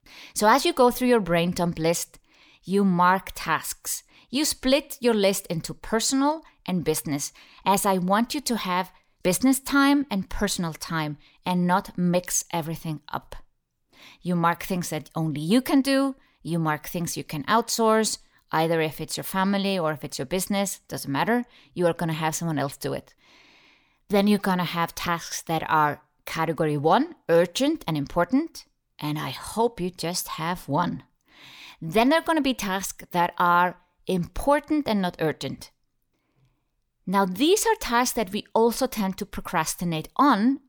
So, as you go through your brain dump list, you mark tasks. You split your list into personal and business, as I want you to have business time and personal time and not mix everything up. You mark things that only you can do, you mark things you can outsource. Either if it's your family or if it's your business, doesn't matter, you are going to have someone else do it. Then you're going to have tasks that are category one, urgent and important, and I hope you just have one. Then there are going to be tasks that are important and not urgent. Now, these are tasks that we also tend to procrastinate on,